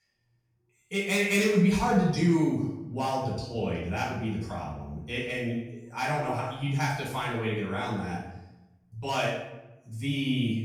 and, and it would be hard to do while deployed. That would be the problem. And I don't know how you'd have to find a way to get around that. But the,